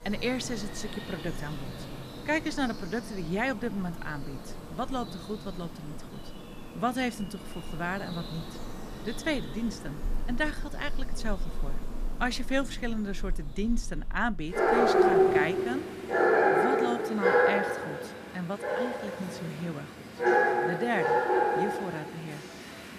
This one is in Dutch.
En de eerste is het stukje productaanbod. Kijk eens naar de producten die jij op dit moment aanbiedt. Wat loopt er goed, wat loopt er niet goed? Wat heeft een toegevoegde waarde en wat niet? De tweede diensten. En daar geldt eigenlijk hetzelfde voor. Als je veel verschillende soorten diensten aanbiedt, kun je eens gaan kijken wat loopt er nou echt goed en wat eigenlijk niet zo heel erg goed. De derde, je voorraadbeheer.